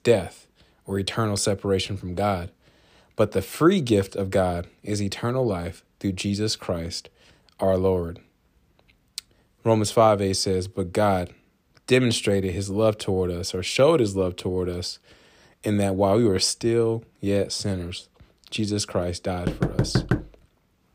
death or eternal separation from God but the free gift of God is eternal life through Jesus Christ our Lord romans 5 says but God demonstrated his love toward us or showed his love toward us in that while we were still yet sinners jesus christ died for us